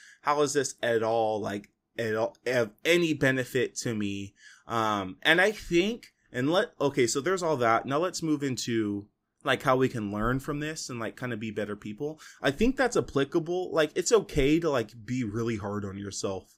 How is this at all like at all have any benefit to me? Um And I think and let okay, so there's all that. Now let's move into. Like how we can learn from this and like kind of be better people. I think that's applicable. Like it's okay to like be really hard on yourself